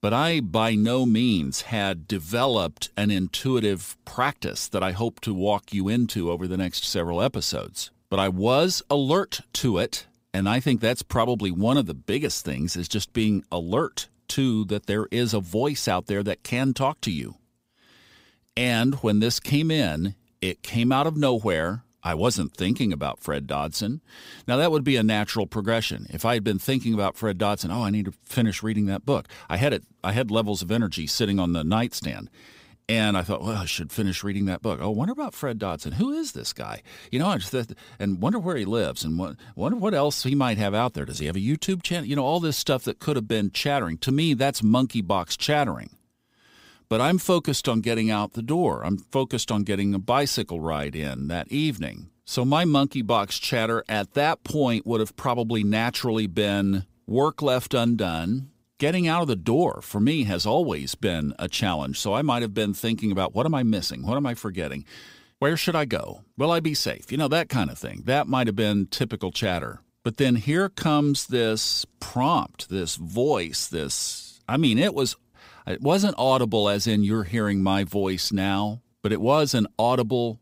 But I by no means had developed an intuitive practice that I hope to walk you into over the next several episodes but I was alert to it and I think that's probably one of the biggest things is just being alert to that there is a voice out there that can talk to you. And when this came in, it came out of nowhere. I wasn't thinking about Fred Dodson. Now that would be a natural progression. If I had been thinking about Fred Dodson, oh I need to finish reading that book. I had it I had levels of energy sitting on the nightstand. And I thought, well, I should finish reading that book. Oh, I wonder about Fred Dodson. Who is this guy? You know, I just, and wonder where he lives and wonder what else he might have out there. Does he have a YouTube channel? You know, all this stuff that could have been chattering. To me, that's monkey box chattering. But I'm focused on getting out the door, I'm focused on getting a bicycle ride in that evening. So my monkey box chatter at that point would have probably naturally been work left undone. Getting out of the door for me has always been a challenge. So I might have been thinking about what am I missing? What am I forgetting? Where should I go? Will I be safe? You know that kind of thing. That might have been typical chatter. But then here comes this prompt, this voice, this I mean it was it wasn't audible as in you're hearing my voice now, but it was an audible